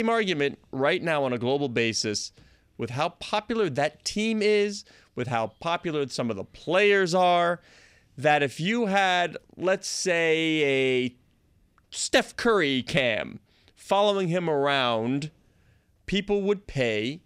argument right now on a global basis with how popular that team is, with how popular some of the players are, that if you had, let's say, a Steph Curry cam following him around, people would pay.